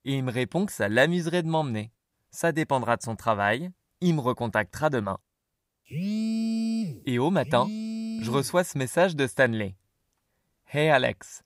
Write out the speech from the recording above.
Et il me répond que ça l'amuserait de m'emmener. Ça dépendra de son travail. Il me recontactera demain. Et au matin, je reçois ce message de Stanley. « Hey Alex,